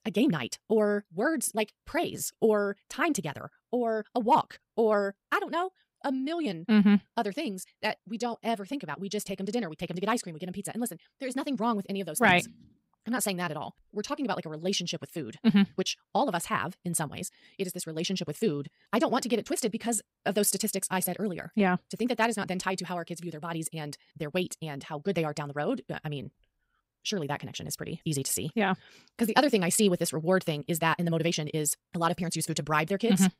a game night or words like praise or time together or a walk or i don't know a million mm-hmm. other things that we don't ever think about. We just take them to dinner. We take them to get ice cream. We get them pizza. And listen, there is nothing wrong with any of those things. Right. I'm not saying that at all. We're talking about like a relationship with food, mm-hmm. which all of us have in some ways. It is this relationship with food. I don't want to get it twisted because of those statistics I said earlier. Yeah. To think that that is not then tied to how our kids view their bodies and, their weight and how good they are down the road I mean surely that connection is pretty easy to see yeah because the other thing I see with this reward thing is that and the motivation is a lot of parents use food to bribe their kids